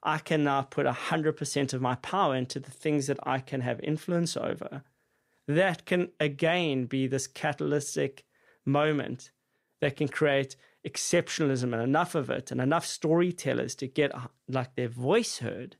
i can now put 100% of my power into the things that i can have influence over that can again be this catalytic moment that can create exceptionalism and enough of it and enough storytellers to get like their voice heard